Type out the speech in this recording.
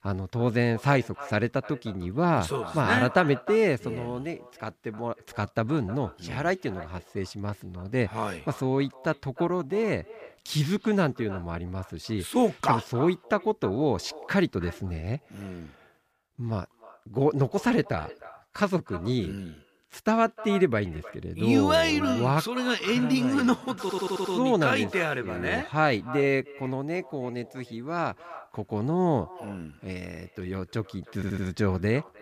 あの当然催促された時にはそうです、ねまあ、改めて,その、ねうん、使,っても使った分の支払いというのが発生しますので、うんまあ、そういったところで気づくなんていうのもありますし、はい、そういったことをしっかりとですねう、うんまあ、ご残された家族に伝わっていればいいんですけれど、うん、いわゆるそれがエンディングノートに書いてあればね。ではい、でこの、ね、高熱費はここ幼貯金通帳で